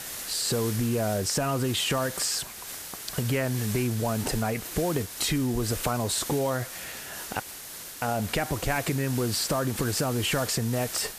So the uh, San Jose Sharks, again, they won tonight. Four to two was the final score. Um, Kakinen was starting for the San Jose Sharks in net.